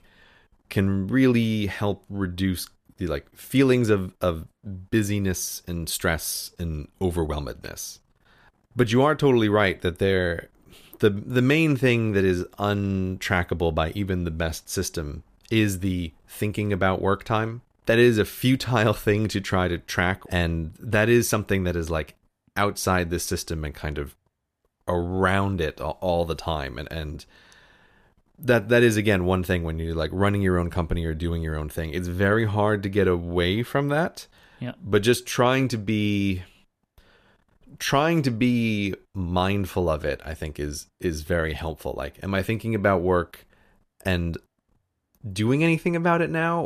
can really help reduce the like feelings of of busyness and stress and overwhelmedness, but you are totally right that there the the main thing that is untrackable by even the best system is the thinking about work time that is a futile thing to try to track, and that is something that is like outside the system and kind of around it all the time and and that that is again one thing when you're like running your own company or doing your own thing. It's very hard to get away from that, yeah, but just trying to be trying to be mindful of it, I think is is very helpful. Like am I thinking about work and doing anything about it now,